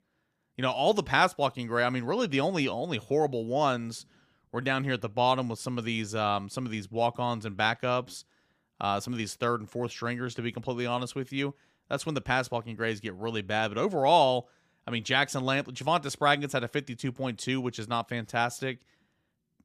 You know, all the pass blocking grade—I mean, really, the only only horrible ones were down here at the bottom with some of these um, some of these walk-ons and backups. Uh, some of these third and fourth stringers, to be completely honest with you, that's when the pass blocking grades get really bad. But overall, I mean, Jackson Lamp, Javante Spragnitz had a 52.2, which is not fantastic.